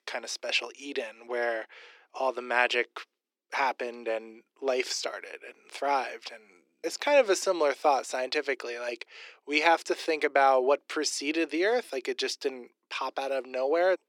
kind of special eden where all the magic happened and life started and thrived and it's kind of a similar thought scientifically like we have to think about what preceded the earth like it just didn't pop out of nowhere